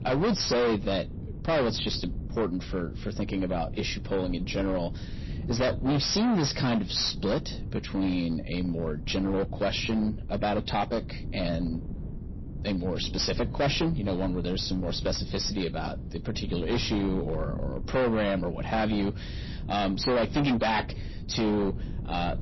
I would say that. Probably What's just important for, for thinking about issue polling in general is that we've seen this kind of split between a more general question about a topic and a more specific question, you know, one where there's some more specificity about the particular issue or a program or what have you. Um, so, like thinking back to uh,